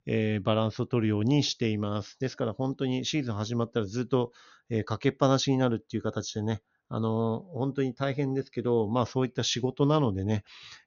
えー、バランスをとるようにしています。ですから本当にシーズン始まったらずっと、えー、かけっぱなしになるっていう形でね、あのー、本当に大変ですけど、まあそういった仕事なのでね